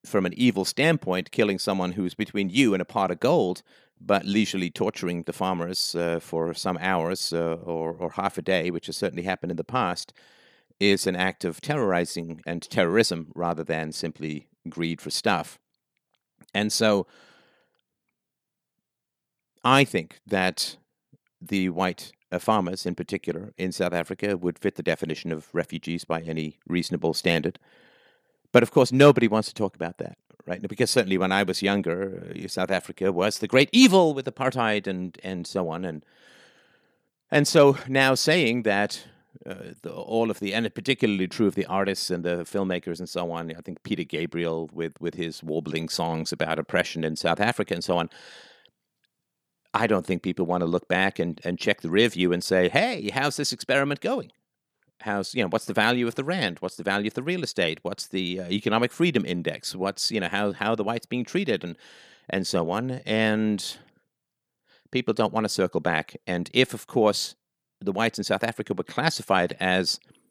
from an evil standpoint killing someone who is between you and a pot of gold. But leisurely torturing the farmers uh, for some hours uh, or, or half a day, which has certainly happened in the past, is an act of terrorizing and terrorism rather than simply greed for stuff. And so I think that the white farmers in particular in South Africa would fit the definition of refugees by any reasonable standard. But of course, nobody wants to talk about that. Right. Because certainly when I was younger, South Africa was the great evil with apartheid and, and so on. And, and so now saying that uh, the, all of the, and particularly true of the artists and the filmmakers and so on, I think Peter Gabriel with, with his warbling songs about oppression in South Africa and so on, I don't think people want to look back and, and check the review and say, hey, how's this experiment going? How's you know? What's the value of the rand? What's the value of the real estate? What's the uh, economic freedom index? What's you know how how the whites being treated and and so on and people don't want to circle back and if of course the whites in South Africa were classified as